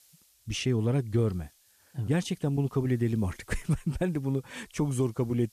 bir şey olarak görme. Evet. Gerçekten bunu kabul edelim artık. Ben de bunu çok zor kabul